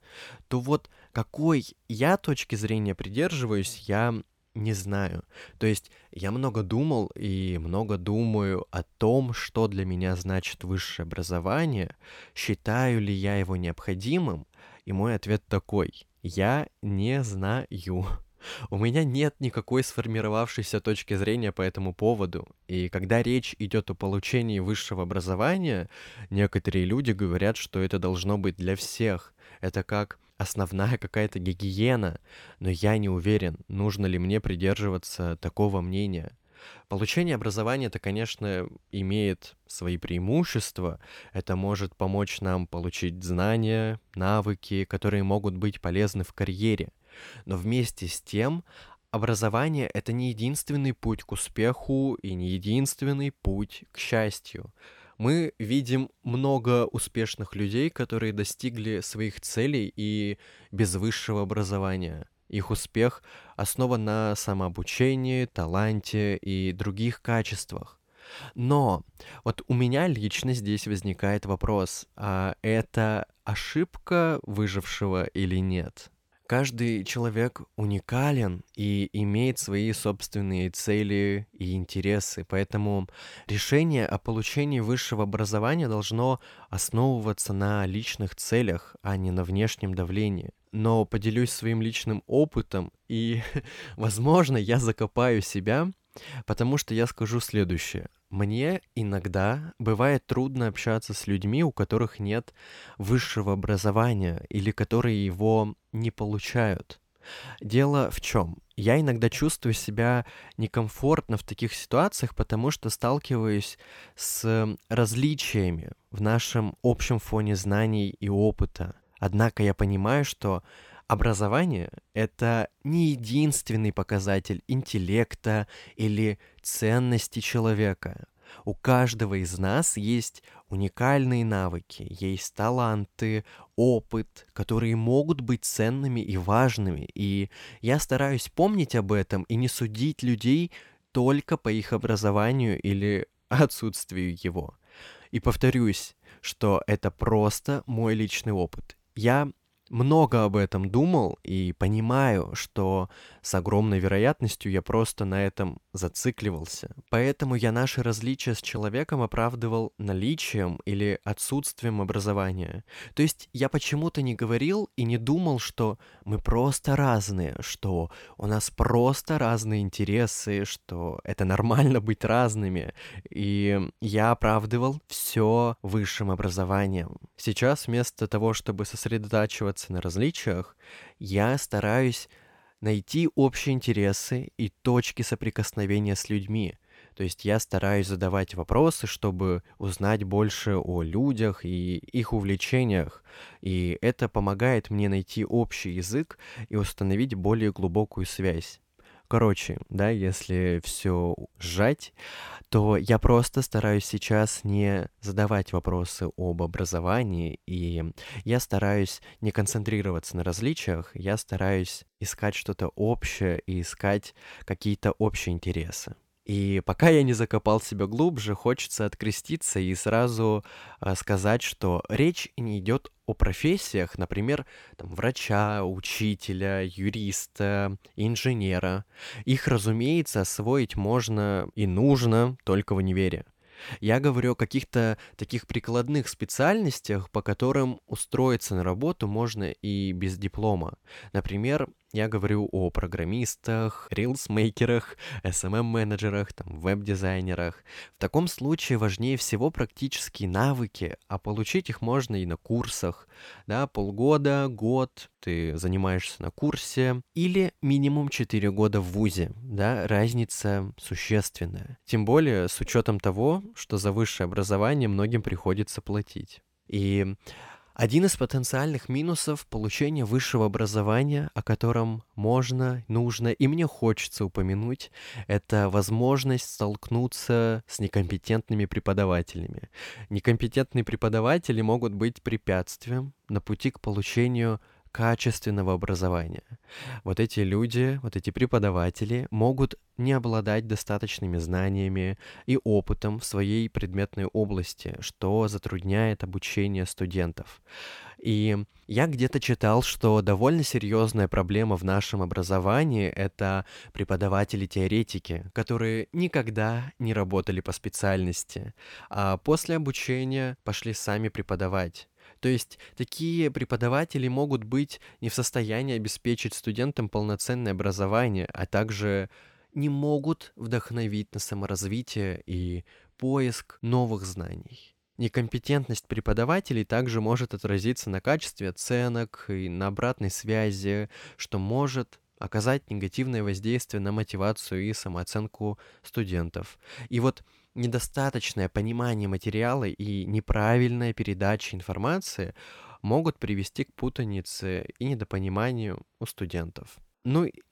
то вот какой я точки зрения придерживаюсь, я не знаю. То есть я много думал и много думаю о том, что для меня значит высшее образование, считаю ли я его необходимым, и мой ответ такой — я не знаю. У меня нет никакой сформировавшейся точки зрения по этому поводу. И когда речь идет о получении высшего образования, некоторые люди говорят, что это должно быть для всех. Это как основная какая-то гигиена. Но я не уверен, нужно ли мне придерживаться такого мнения. Получение образования, это, конечно, имеет свои преимущества. Это может помочь нам получить знания, навыки, которые могут быть полезны в карьере. Но вместе с тем образование это не единственный путь к успеху и не единственный путь к счастью. Мы видим много успешных людей, которые достигли своих целей и без высшего образования. Их успех основан на самообучении, таланте и других качествах. Но вот у меня лично здесь возникает вопрос, а это ошибка выжившего или нет? Каждый человек уникален и имеет свои собственные цели и интересы, поэтому решение о получении высшего образования должно основываться на личных целях, а не на внешнем давлении. Но поделюсь своим личным опытом и, возможно, я закопаю себя. Потому что я скажу следующее. Мне иногда бывает трудно общаться с людьми, у которых нет высшего образования или которые его не получают. Дело в чем? Я иногда чувствую себя некомфортно в таких ситуациях, потому что сталкиваюсь с различиями в нашем общем фоне знаний и опыта. Однако я понимаю, что... Образование — это не единственный показатель интеллекта или ценности человека. У каждого из нас есть уникальные навыки, есть таланты, опыт, которые могут быть ценными и важными. И я стараюсь помнить об этом и не судить людей только по их образованию или отсутствию его. И повторюсь, что это просто мой личный опыт. Я много об этом думал и понимаю, что с огромной вероятностью я просто на этом зацикливался. Поэтому я наши различия с человеком оправдывал наличием или отсутствием образования. То есть я почему-то не говорил и не думал, что мы просто разные, что у нас просто разные интересы, что это нормально быть разными. И я оправдывал все высшим образованием. Сейчас вместо того, чтобы сосредотачиваться на различиях я стараюсь найти общие интересы и точки соприкосновения с людьми то есть я стараюсь задавать вопросы чтобы узнать больше о людях и их увлечениях и это помогает мне найти общий язык и установить более глубокую связь Короче, да, если все сжать, то я просто стараюсь сейчас не задавать вопросы об образовании, и я стараюсь не концентрироваться на различиях, я стараюсь искать что-то общее и искать какие-то общие интересы. И пока я не закопал себя глубже, хочется откреститься и сразу сказать, что речь не идет о профессиях, например, там, врача, учителя, юриста, инженера. Их, разумеется, освоить можно и нужно только в универе. Я говорю о каких-то таких прикладных специальностях, по которым устроиться на работу можно и без диплома. Например... Я говорю о программистах, рилсмейкерах, SMM-менеджерах, там, веб-дизайнерах. В таком случае важнее всего практические навыки, а получить их можно и на курсах. Да, полгода, год ты занимаешься на курсе или минимум 4 года в ВУЗе. Да, разница существенная. Тем более с учетом того, что за высшее образование многим приходится платить. И один из потенциальных минусов получения высшего образования, о котором можно, нужно и мне хочется упомянуть, это возможность столкнуться с некомпетентными преподавателями. Некомпетентные преподаватели могут быть препятствием на пути к получению качественного образования. Вот эти люди, вот эти преподаватели могут не обладать достаточными знаниями и опытом в своей предметной области, что затрудняет обучение студентов. И я где-то читал, что довольно серьезная проблема в нашем образовании это преподаватели теоретики, которые никогда не работали по специальности, а после обучения пошли сами преподавать. То есть такие преподаватели могут быть не в состоянии обеспечить студентам полноценное образование, а также не могут вдохновить на саморазвитие и поиск новых знаний. Некомпетентность преподавателей также может отразиться на качестве оценок и на обратной связи, что может оказать негативное воздействие на мотивацию и самооценку студентов. И вот Недостаточное понимание материала и неправильная передача информации могут привести к путанице и недопониманию у студентов. Ну